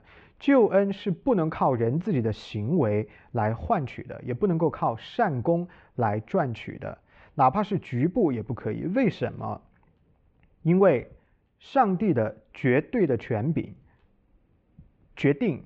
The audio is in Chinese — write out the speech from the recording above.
。救恩是不能靠人自己的行为来换取的，也不能够靠善功来赚取的，哪怕是局部也不可以。为什么？因为上帝的绝对的权柄。决定